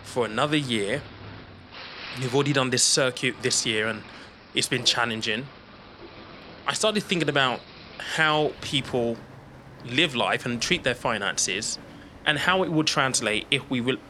for another year, you've already done this circuit this year and it's been challenging, I started thinking about how people live life and treat their finances, and how it would translate if we, will,